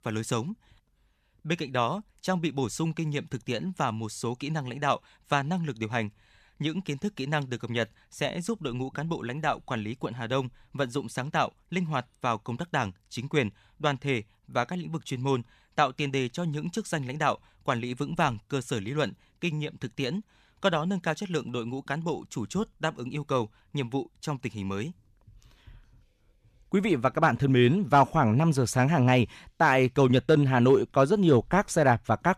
và lối sống. Bên cạnh đó, trang bị bổ sung kinh nghiệm thực tiễn và một số kỹ năng lãnh đạo và năng lực điều hành những kiến thức kỹ năng được cập nhật sẽ giúp đội ngũ cán bộ lãnh đạo quản lý quận Hà Đông vận dụng sáng tạo, linh hoạt vào công tác đảng, chính quyền, đoàn thể và các lĩnh vực chuyên môn, tạo tiền đề cho những chức danh lãnh đạo quản lý vững vàng cơ sở lý luận, kinh nghiệm thực tiễn, có đó nâng cao chất lượng đội ngũ cán bộ chủ chốt đáp ứng yêu cầu nhiệm vụ trong tình hình mới. Quý vị và các bạn thân mến, vào khoảng 5 giờ sáng hàng ngày, tại cầu Nhật Tân, Hà Nội có rất nhiều các xe đạp và các